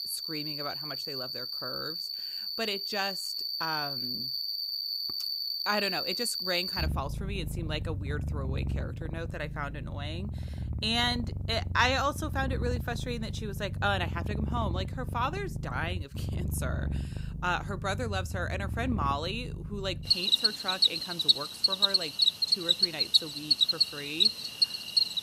screaming about how much they love their curves but it just um i don't know it just rang kind of false for me it seemed like a weird throwaway character note that i found annoying and it, I also found it really frustrating that she was like, oh, and I have to come home. Like, her father's dying of cancer. Uh Her brother loves her. And her friend Molly, who like paints her truck and comes and works for her like two or three nights a week for free.